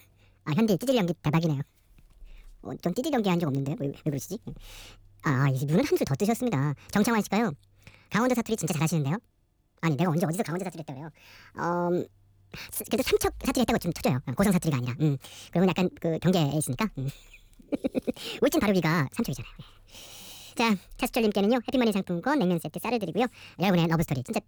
아, 현디 찌질 연기 대박이네요. 어, 전 찌질 연기 한적 없는데, 요왜 그러시지? 아이 아, 분은 한술 더 뜨셨습니다 정창환씨가요 강원도 사투리 진짜 잘하시는데요 아니 내가 언제 어디서 강원도 사투리 했다 그래요 어 그래도 삼척 사투리 했다고 좀 쳐줘요 고성 사투리가 아니라 음. 그러면 약간 그 경계에 있으니까 음. 울진 바루비가 삼척이잖아요 네. 자 차수철 님께는요. 해피머니 상품권 냉면 세트 쌀을 드리고요 여러분의 러브 스토리 진짜